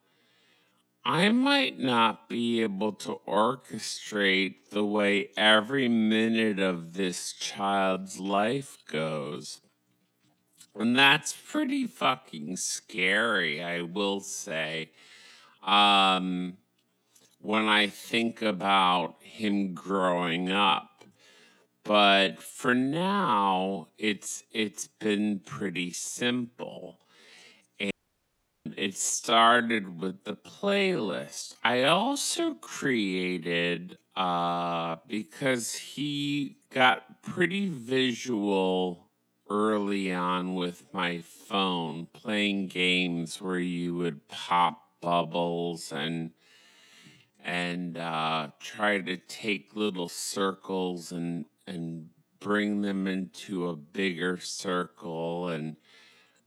I might not be able to orchestrate the way every minute of this child's life goes, and that's pretty fucking scary, I will say. Um, when I think about him growing up, but for now, it's it's been pretty simple, it started with the playlist. I also created uh, because he got pretty visual early on with my phone, playing games where you would pop bubbles and and uh, try to take little circles and and bring them into a bigger circle and.